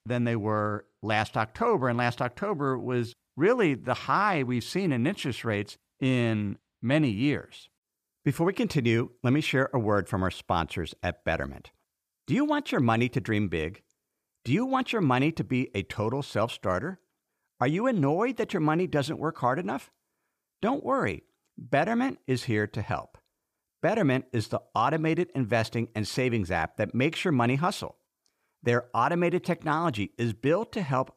than they were last October. And last October was really the high we've seen in interest rates in many years. Before we continue, let me share a word from our sponsors at Betterment. Do you want your money to dream big? Do you want your money to be a total self-starter? Are you annoyed that your money doesn't work hard enough? Don't worry. Betterment is here to help. Betterment is the automated investing and savings app that makes your money hustle. Their automated technology is built to help